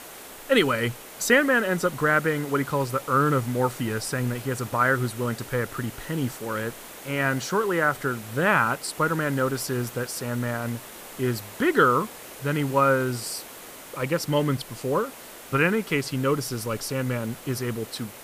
Anyway, Sandman ends up grabbing what he calls the Urn of Morpheus, saying that he has a buyer who's willing to pay a pretty penny for it. And shortly after that, Spider Man notices that Sandman is bigger than he was, I guess, moments before but in any case he notices like sandman is able to